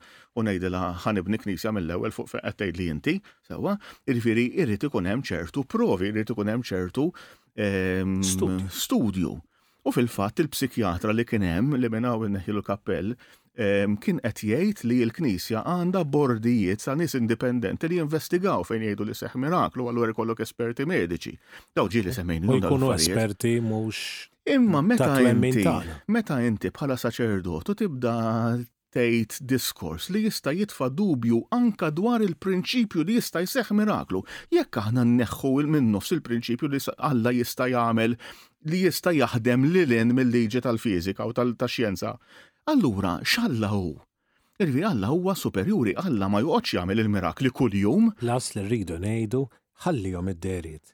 u la ħanibni knisja mill-ewel fuq fejqet li jinti sewa, ir-firi ir ċertu provi, ir kunem ċertu studju. U fil-fat, il-psikjatra li kienem li minna n-neħilu kappell, kien għetijajt li l-knisja għanda bordijiet sanis indipendenti li investigaw fejn jgħidu li seħ miraklu għallu esperti medici. Dawġi li Li kunu esperti, mux. Imma meta inti, meta bħala saċerdot u tibda tgħid diskors li jista' jitfa' dubju anka dwar il-prinċipju li jista' jisseħ miraklu, jekk aħna nneħħu l minnofs il-prinċipju li Alla jista' jagħmel li jista', li jista jaħdem lil in mill-liġi tal fizika u tal-xjenza. -ta Allura x'alla hu? Irvi Alla huwa superjuri Alla ma joqgħodx jagħmel il-mirakli kuljum. Plas li rridu ngħidu ħallihom id-derit.